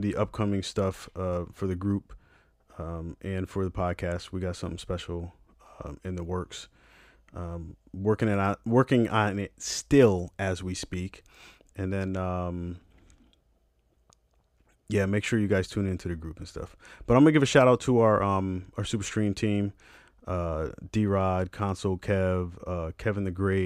the upcoming stuff uh, for the group um, and for the podcast. We got something special uh, in the works, um, working it out, working on it still as we speak. And then, um, yeah, make sure you guys tune into the group and stuff. But I'm gonna give a shout out to our um, our super stream team: uh, D. Rod, Console, Kev, uh, Kevin the